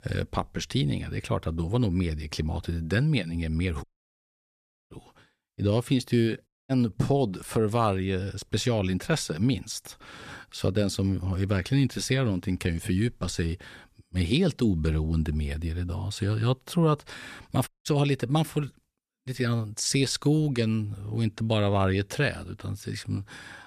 papperstidningar. Det är klart att då var nog medieklimatet i den meningen mer homogent tro. Idag finns det ju en podd för varje specialintresse minst. Så den som är verkligen är intresserad av någonting kan ju fördjupa sig med helt oberoende medier idag. Så jag, jag tror att man får också ha lite, man får se skogen och inte bara varje träd. Utan